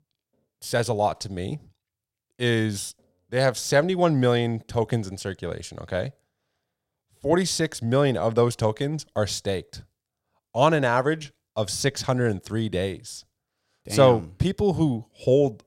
says a lot to me is they have 71 million tokens in circulation, okay? 46 million of those tokens are staked on an average of 603 days. Damn. So people who hold